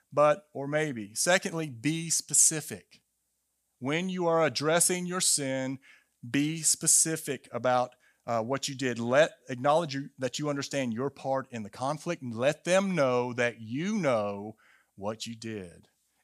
But or maybe. Secondly, be specific. When you are addressing your sin, be specific about uh, what you did. Let acknowledge you, that you understand your part in the conflict. and Let them know that you know what you did.